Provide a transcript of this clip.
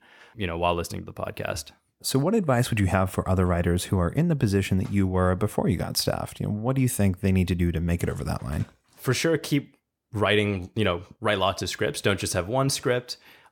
You know, while listening to the podcast. So, what advice would you have for other writers who are in the position that you were before you got staffed? You know, what do you think they need to do to make it over that line? For sure, keep writing. You know, write lots of scripts. Don't just have one script.